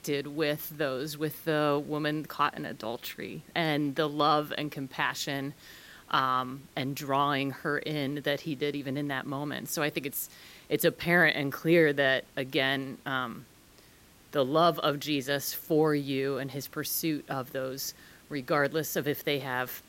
with those with the woman caught in adultery and the love and compassion um and drawing her in that he did even in that moment. So I think it's it's apparent and clear that again, um, the love of Jesus for you and his pursuit of those, regardless of if they have